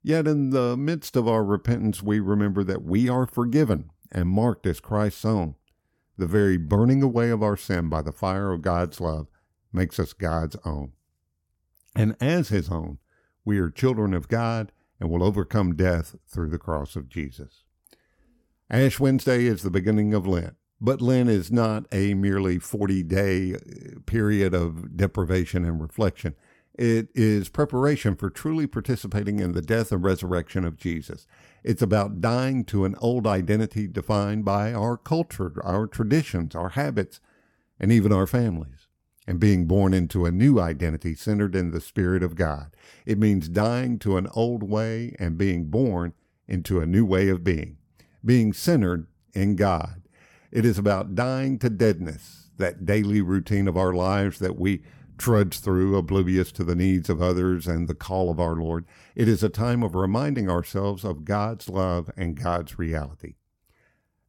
Yet in the midst of our repentance, we remember that we are forgiven and marked as Christ's own. The very burning away of our sin by the fire of God's love makes us God's own. And as his own, we are children of God and will overcome death through the cross of Jesus. Ash Wednesday is the beginning of Lent. But Lent is not a merely 40-day period of deprivation and reflection. It is preparation for truly participating in the death and resurrection of Jesus. It's about dying to an old identity defined by our culture, our traditions, our habits, and even our families, and being born into a new identity centered in the spirit of God. It means dying to an old way and being born into a new way of being, being centered in God. It is about dying to deadness, that daily routine of our lives that we trudge through, oblivious to the needs of others and the call of our Lord. It is a time of reminding ourselves of God's love and God's reality.